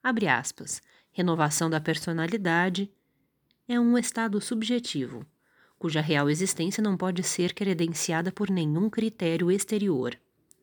abre aspas, renovação da personalidade é um estado subjetivo, cuja real existência não pode ser credenciada por nenhum critério exterior.